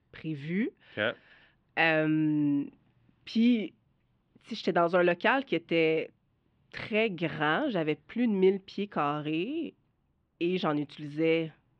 prévu. Yeah. Euh, puis, si j'étais dans un local qui était très grand, j'avais plus de 1000 pieds carrés et j'en utilisais